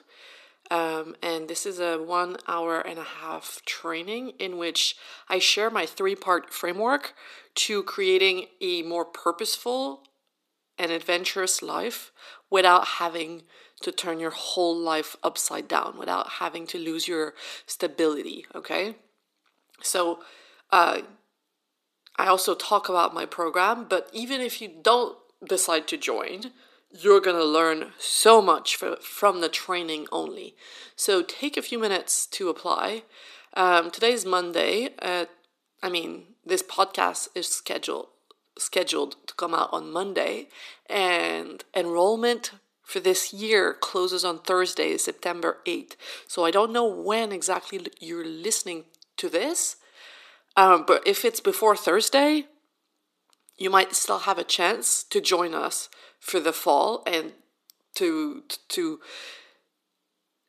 Um, and this is a one hour and a half training in which I share my three part framework to creating a more purposeful and adventurous life without having to turn your whole life upside down, without having to lose your stability. Okay. So uh, I also talk about my program, but even if you don't decide to join, you're gonna learn so much for, from the training only. So take a few minutes to apply. Um, Today's Monday. Uh, I mean, this podcast is scheduled scheduled to come out on Monday and enrollment for this year closes on Thursday, September 8th. So I don't know when exactly you're listening to this. Um, but if it's before Thursday, you might still have a chance to join us for the fall and to to